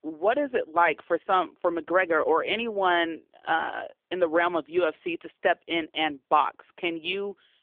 what is it like for some for McGregor or anyone uh in the realm of UFC to step in and box can you